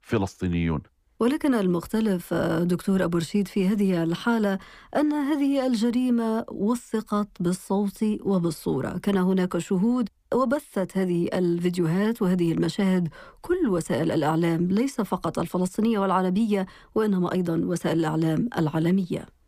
فلسطينيون ولكن المختلف دكتور ابو رشيد في هذه الحالة ان هذه الجريمة وثقت بالصوت وبالصورة، كان هناك شهود وبثت هذه الفيديوهات وهذه المشاهد كل وسائل الاعلام ليس فقط الفلسطينيه والعربيه وانما ايضا وسائل الاعلام العالميه.